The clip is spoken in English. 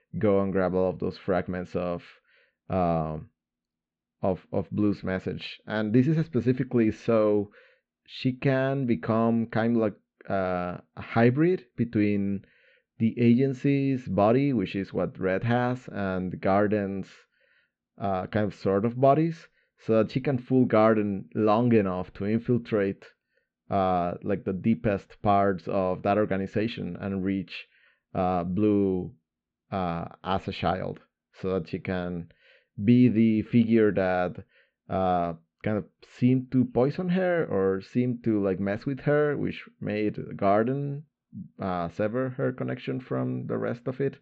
go and grab all of those fragments of uh, of of blue's message. and this is specifically so she can become kind of like a hybrid between the agency's body, which is what Red has, and Garden's uh, kind of sort of bodies, so that she can fool Garden long enough to infiltrate uh, like the deepest parts of that organization and reach uh, Blue uh, as a child, so that she can be the figure that uh, kind of seemed to poison her or seemed to like mess with her, which made Garden. Uh, sever her connection from the rest of it